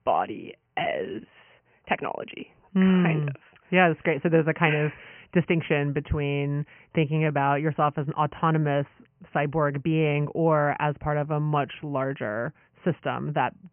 body as technology Kind of. Yeah, that's great. So there's a kind of distinction between thinking about yourself as an autonomous cyborg being or as part of a much larger system that